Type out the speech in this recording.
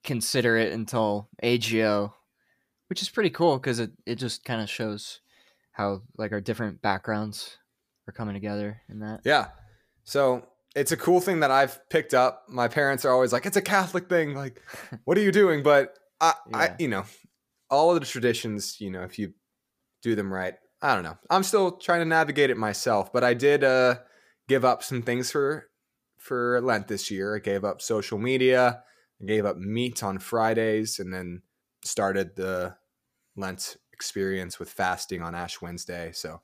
consider it until AGO, which is pretty cool because it, it just kind of shows. How like our different backgrounds are coming together in that? Yeah, so it's a cool thing that I've picked up. My parents are always like, "It's a Catholic thing. Like, what are you doing?" But I, yeah. I, you know, all of the traditions. You know, if you do them right, I don't know. I'm still trying to navigate it myself. But I did uh, give up some things for for Lent this year. I gave up social media. I gave up meat on Fridays, and then started the Lent. Experience with fasting on Ash Wednesday, so